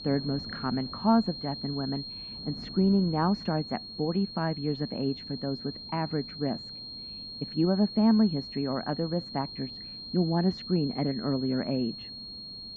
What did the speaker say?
third most common cause of death in women, and screening now starts at 45 years of age for those with average risk. If you have a family history or other risk factors, you'll want to screen at an earlier age.